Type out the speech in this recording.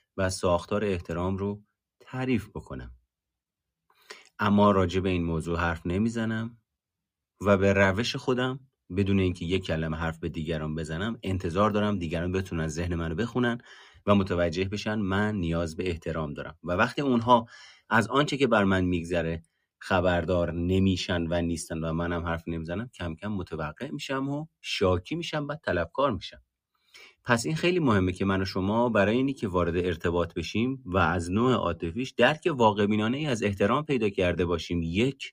و ساختار احترام رو تعریف بکنم اما راجع به این موضوع حرف نمیزنم و به روش خودم بدون اینکه یک کلمه حرف به دیگران بزنم انتظار دارم دیگران بتونن ذهن منو بخونن و متوجه بشن من نیاز به احترام دارم و وقتی اونها از آنچه که بر من میگذره خبردار نمیشن و نیستن و منم حرف نمیزنم کم کم متوقع میشم و شاکی میشم و طلبکار میشم پس این خیلی مهمه که من و شما برای اینی که وارد ارتباط بشیم و از نوع عاطفیش درک واقع بینانه ای از احترام پیدا کرده باشیم یک